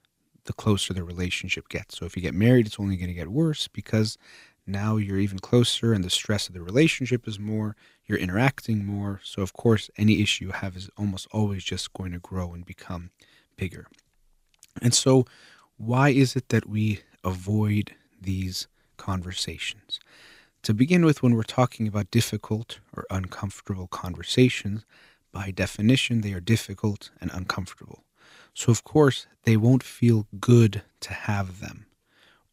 the closer the relationship gets. So, if you get married, it's only going to get worse because now you're even closer and the stress of the relationship is more, you're interacting more. So, of course, any issue you have is almost always just going to grow and become bigger. And so, why is it that we avoid these conversations? To begin with, when we're talking about difficult or uncomfortable conversations, by definition, they are difficult and uncomfortable. So, of course, they won't feel good to have them,